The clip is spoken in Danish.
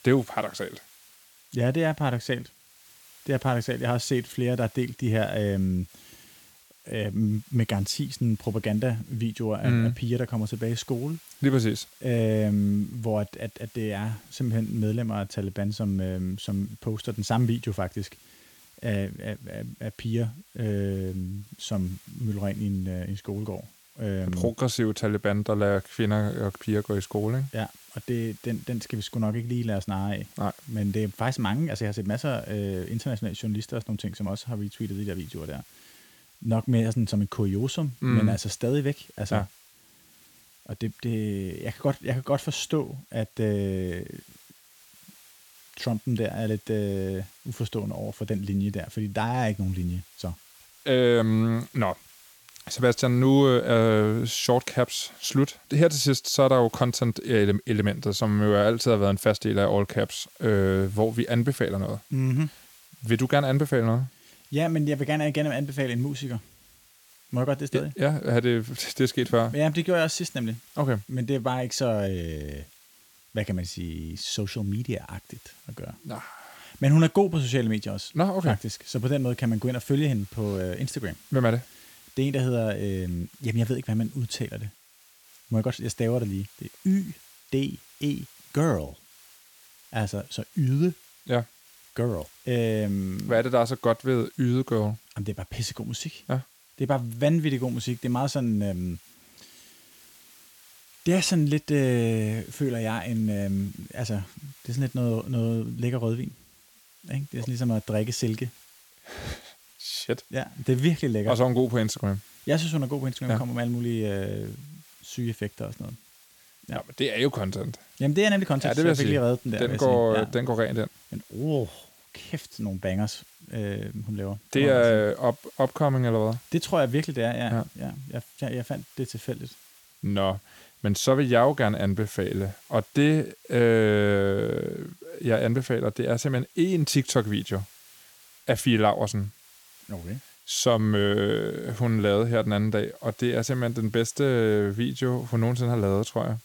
Det er jo paradoxalt. Ja, det er paradoxalt. Det er paradoxalt. Jeg har også set flere, der har delt de her øh, øh, med garanti sådan propaganda-videoer mm. af, af piger, der kommer tilbage i skole. Lige præcis. Øh, hvor at, at, at det er simpelthen medlemmer af Taliban, som, øh, som poster den samme video faktisk af, af, af piger, øh, som myldrer ind i en, uh, en skolegård. Øhm, progressive Taliban, der lader kvinder og piger gå i skole. Ikke? Ja, og det, den, den skal vi sgu nok ikke lige lade os af. Nej. Men det er faktisk mange, altså jeg har set masser af øh, internationale journalister og sådan nogle ting, som også har retweetet i de der videoer der. Nok mere sådan som en kuriosum, mm. men altså stadigvæk. Altså, ja. Og det. det jeg, kan godt, jeg kan godt forstå, at. Øh, Trumpen der er lidt øh, uforstående over for den linje der, fordi der er ikke nogen linje. Så. Øhm, nå. Sebastian, nu øh, er Shortcaps slut. Det her til sidst, så er der jo Content Elementer, som jo altid har været en fast del af allcaps, øh, hvor vi anbefaler noget. Mm-hmm. Vil du gerne anbefale noget? Ja, men jeg vil gerne igen anbefale en musiker. Må jeg godt det sted? Ja, ja det, det er sket før. men det gjorde jeg også sidst nemlig. Okay. Men det var ikke så. Øh, hvad kan man sige? Social media-agtigt at gøre. Nå. Men hun er god på sociale medier også. Nå, okay. Praktisk. Så på den måde kan man gå ind og følge hende på øh, Instagram. Hvem er det? Det er en, der hedder... Øh, jamen, jeg ved ikke, hvad man udtaler det. Må jeg godt Jeg staver det lige. Det er Y-D-E Girl. Altså, så yde. Ja. Girl. Hvad er det, der er så godt ved Yde Girl? Jamen, det er bare pissegod musik. Ja. Det er bare vanvittig god musik. Det er meget sådan... Øh, det er sådan lidt, øh, føler jeg, en... Øh, altså, det er sådan lidt noget, noget lækker rødvin. Det er sådan ligesom at drikke silke. Shit. Ja, det er virkelig lækkert. Og så er hun god på Instagram. Jeg synes, hun er god på Instagram. Ja. kommer med alle mulige øh, syge effekter og sådan noget. Ja. men det er jo content. Jamen, det er nemlig content. Ja, det er jeg, fik sige. Lige Den, der, den, går, jeg den ja. går rent ind. Men oh, kæft, nogle bangers, øh, hun laver. Det er øh, op, upcoming, eller hvad? Det tror jeg virkelig, det er, ja. ja. ja. Jeg, jeg, fandt det tilfældigt. Nå, men så vil jeg jo gerne anbefale, og det, øh, jeg anbefaler, det er simpelthen en TikTok-video af Fie Laversen, Okay. som øh, hun lavede her den anden dag, og det er simpelthen den bedste video, hun nogensinde har lavet, tror jeg.